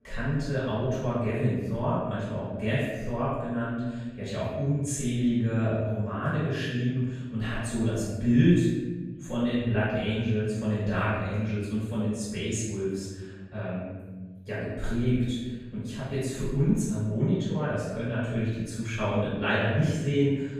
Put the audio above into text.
Autor Gavin Thorpe, manchmal auch Gav Thorpe genannt. Der hat ja auch unzählige ähm, Romane geschrieben und hat so das Bild von den Blood Angels, von den Dark Angels und von den Space Wolves. Ähm, ja, geprägt und ich habe jetzt für uns am Monitor, das können natürlich die Zuschauenden leider nicht sehen.